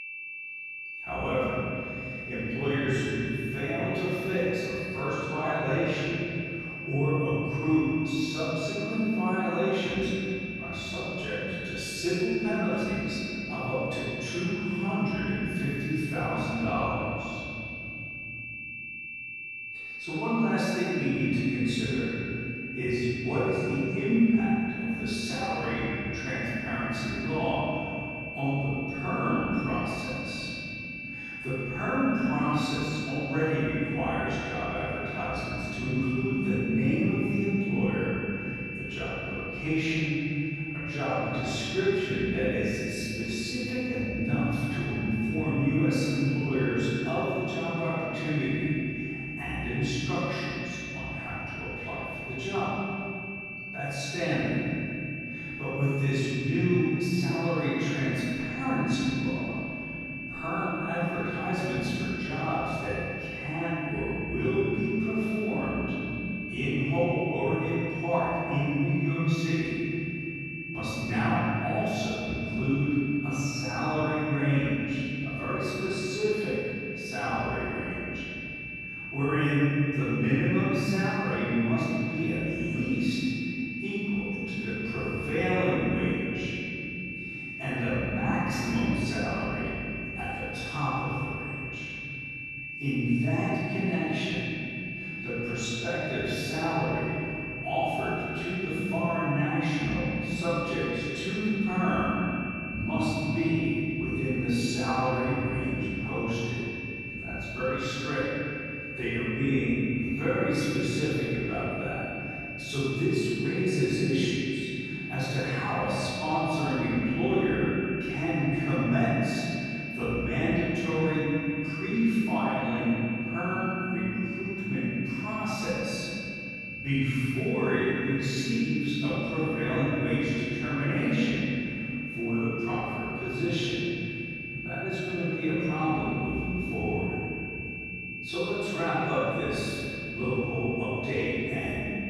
However, employers who fail to fix a first violation or accrue subsequent violations are subject to civil penalties of up to $250,000. So, one last thing we need to consider is what is the impact of the salary transparency law? On the PERM process. The PERM process already requires job advertisements to include the name of the employer, the job location, a job description that is specific enough to inform U.S. employers of the job opportunity, and instructions on how to apply for the job. That's standard. But with this new salary transparency law, PERM advertisements for jobs that can or will be performed, in whole or in part, in New York City. Must now also include a salary range, a very specific salary range, wherein the minimum salary must be at least equal to the prevailing wage and a maximum salary at the top of the range. In that connection, the prospective salary offered to the foreign national subject to the PERM must be within the salary range posted. And that's very strict. They are being very specific about that. So, this raises issues as to how a sponsoring employer can commence the mandatory pre filing perm recruitment process before it receives a prevailing wage determination for the proffered position. And that is going to be a problem moving forward. So, let's wrap up this local update and